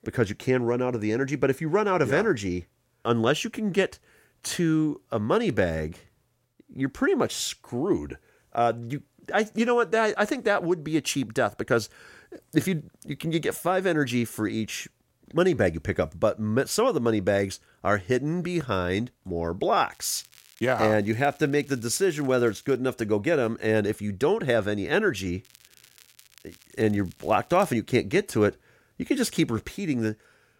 because you can run out of the energy but if you run out of yeah. energy unless you can get to a money bag you're pretty much screwed uh you I, you know what that, I think that would be a cheap death because if you you can you get five energy for each money bag you pick up but some of the money bags are hidden behind more blocks yeah and you have to make the decision whether it's good enough to go get them and if you don't have any energy and you're blocked off and you can't get to it you can just keep repeating the